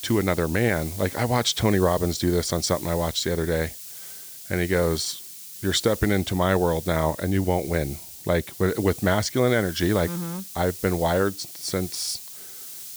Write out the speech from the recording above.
to another man, like I watched Tony Robbins do this on something I watched the other day. And he goes, You're stepping into my world now and you won't win. Like with masculine energy, like mm-hmm. I've been wired since